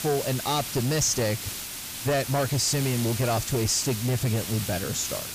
and optimistic that Marcus Simeon will get off to a significantly better start.